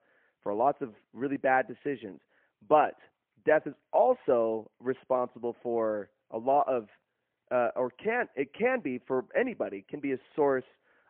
for lots of really bad decisions. But death is also responsible for a lot of, uh, or can it can be for anybody? It can be a source